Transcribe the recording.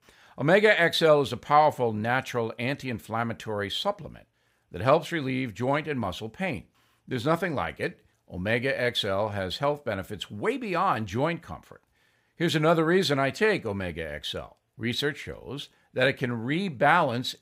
Omega XL is a powerful, natural anti inflammatory supplement that helps relieve joint and muscle pain. There's nothing like it. Omega XL has health benefits way beyond joint comfort. Here's another reason I take Omega XL. Research shows that it can rebalance